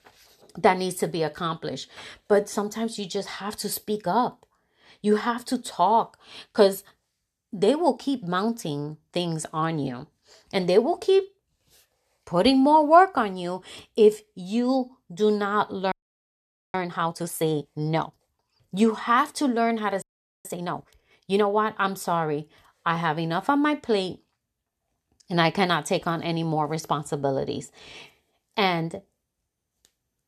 that needs to be accomplished but sometimes you just have to speak up you have to talk because they will keep mounting things on you and they will keep putting more work on you if you do not learn how to say no. You have to learn how to say no. You know what? I'm sorry. I have enough on my plate and I cannot take on any more responsibilities. And